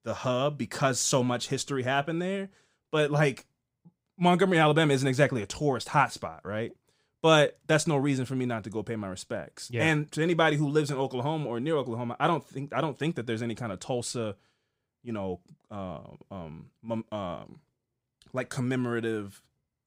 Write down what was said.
the hub because so much history happened there. But like Montgomery, Alabama isn't exactly a tourist hotspot, right? But that's no reason for me not to go pay my respects. Yeah. And to anybody who lives in Oklahoma or near Oklahoma, I don't think I don't think that there's any kind of Tulsa you know, uh, um, um, like commemorative